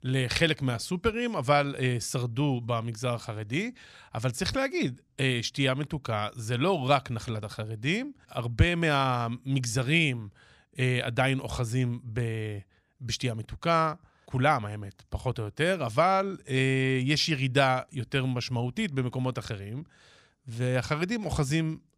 לחלק מהסופרים, אבל אה, שרדו במגזר החרדי. אבל צריך להגיד, אה, שתייה מתוקה זה לא רק נחלת החרדים. הרבה מהמגזרים... עדיין אוחזים בשתייה מתוקה, כולם האמת, פחות או יותר, אבל יש ירידה יותר משמעותית במקומות אחרים, והחרדים אוחזים